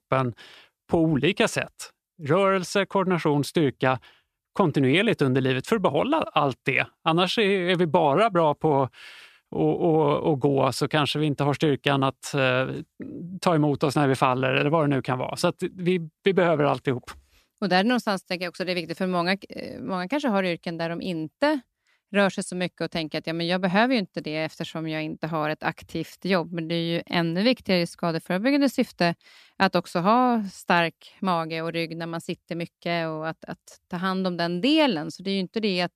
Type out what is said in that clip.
på olika sätt. Rörelse, koordination, styrka kontinuerligt under livet för att behålla allt det. Annars är vi bara bra på att, att, att gå, så kanske vi inte har styrkan att ta emot oss när vi faller eller vad det nu kan vara. Så att vi, vi behöver alltihop. Många kanske har yrken där de inte rör sig så mycket och tänker att ja, men jag behöver ju inte det eftersom jag inte har ett aktivt jobb. Men det är ju ännu viktigare i skadeförebyggande syfte att också ha stark mage och rygg när man sitter mycket och att, att ta hand om den delen. Så det är ju inte det